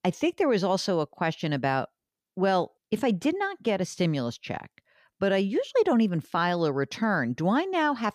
I think there was also a question about well, if I did not get a stimulus check, but I usually don't even file a return, do I now